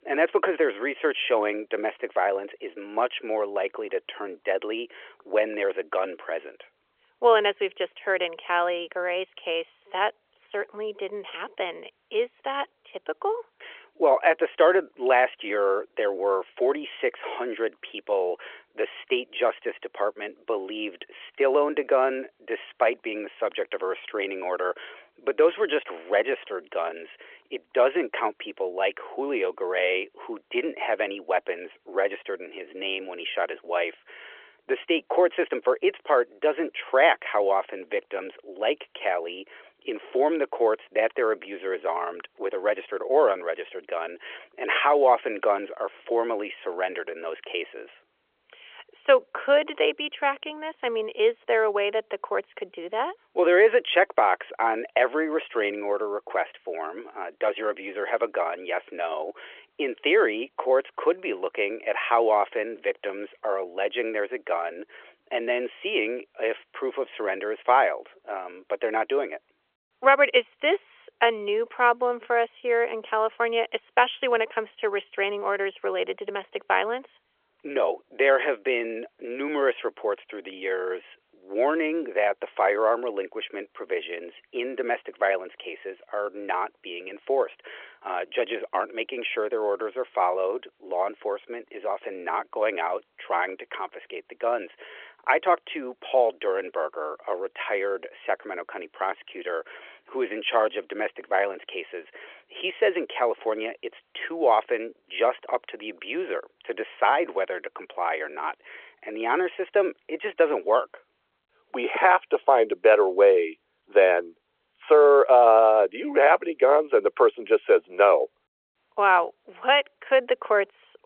And that's because there's research showing domestic violence is much more likely to turn deadly when there's a gun present. Well, and as we've just heard in Callie Gray's case, that Certainly didn't happen. Is that typical? Well, at the start of last year, there were 4,600 people the State Justice Department believed still owned a gun despite being the subject of a restraining order. But those were just registered guns. It doesn't count people like Julio Garay, who didn't have any weapons registered in his name when he shot his wife. The state court system for its part doesn't track how often victims like Kelly inform the courts that their abuser is armed with a registered or unregistered gun and how often guns are formally surrendered in those cases. So, could they be tracking this? I mean, is there a way that the courts could do that? Well, there is a checkbox on every restraining order request form. Uh, does your abuser have a gun? Yes, no. In theory, courts could be looking at how often victims are alleging there's a gun and then seeing if proof of surrender is filed, um, but they're not doing it. Robert, is this a new problem for us here in California, especially when it comes to restraining orders related to domestic violence? No, there have been numerous reports through the years. Warning that the firearm relinquishment provisions in domestic violence cases are not being enforced. Uh, judges aren't making sure their orders are followed. Law enforcement is often not going out trying to confiscate the guns. I talked to Paul Durenberger, a retired Sacramento County prosecutor who is in charge of domestic violence cases. He says in California, it's too often just up to the abuser to decide whether to comply or not. And the honor system, it just doesn't work. We have to find a better way than, sir, uh, do you have any guns? And the person just says no. Wow. What could the courts